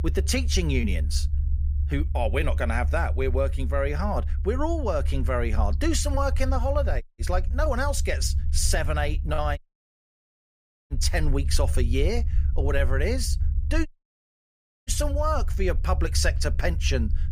with the teaching unions who are oh, we're not going to have that. We're working very hard. We're all working very hard. Do some work in the holidays like no one else gets seven, eight, nine, ten 10 weeks off a year or whatever it is. Do some work for your public sector pension